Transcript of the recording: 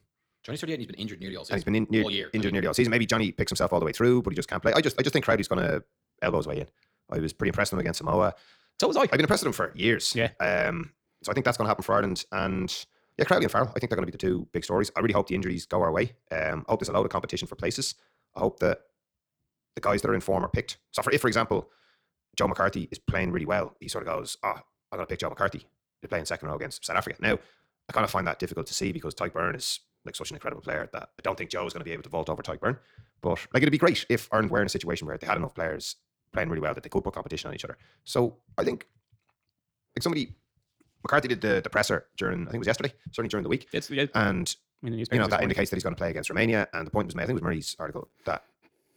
and he's been injured nearly all season. And he's been in New year. Injured I mean. nearly all season. Maybe Johnny picks himself all the way through, but he just can't play. I just I just think Crowley's gonna elbow his way in. I was pretty impressed with him against Samoa. So was I. I've been impressed with him for years. Yeah. Um, so I think that's going to happen for Ireland. And yeah, Crowley and Farrell, I think they're going to be the two big stories. I really hope the injuries go our way. Um, I hope there's a load of competition for places. I hope that the guys that are in form are picked. So if, for example, Joe McCarthy is playing really well, he sort of goes, ah, oh, I'm going to pick Joe McCarthy to play in second row against South Africa. Now, I kind of find that difficult to see because Tyke Byrne is, like, such an incredible player that I don't think Joe is going to be able to vault over Tyke Byrne. But, like, it would be great if Ireland were in a situation where they had enough players playing really well that they could put competition on each other. So I think, like, somebody – McCarthy did the, the presser during I think it was yesterday, certainly during the week. It's yeah. and in mean, the newspaper, you know, that boring. indicates that he's going to play against Romania. And the point was made; I think it was Murray's article that